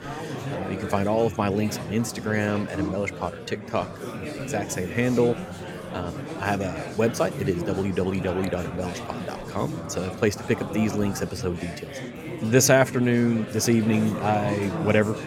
Uh, you can find all of my links on Instagram at embellishpod or TikTok with the exact same handle. Um, i have a website it is www.embellishpod.com it's a place to pick up these links episode details this afternoon this evening i whatever